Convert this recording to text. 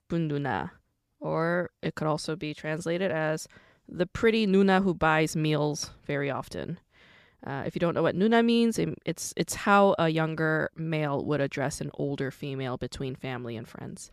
or it could also be translated as. The pretty Nuna who buys meals very often. Uh, if you don't know what Nuna means, it, it's it's how a younger male would address an older female between family and friends.